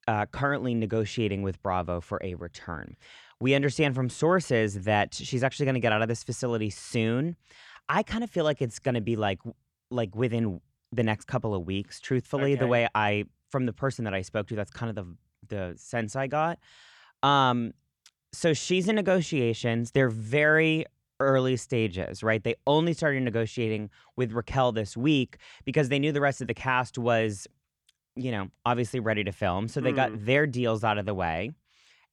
uh, currently negotiating with bravo for a return we understand from sources that she's actually going to get out of this facility soon i kind of feel like it's going to be like like within the next couple of weeks truthfully okay. the way i from the person that i spoke to that's kind of the the sense i got um so she's in negotiations they're very early stages right they only started negotiating with Raquel this week because they knew the rest of the cast was you know obviously ready to film so they mm. got their deals out of the way